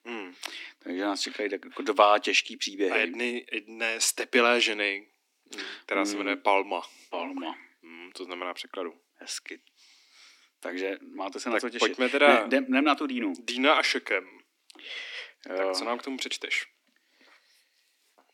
Takže nás čekají tak, jako dva těžký příběhy. A jedny, jedné stepilé ženy, která se hmm. jmenuje Palma. Palma. Hmm, to znamená překladu. Hezky. Takže máte se na tak co těšit? pojďme teda… Jdeme na tu Dínu. Dína a šekem. Jo. Tak co nám k tomu přečteš?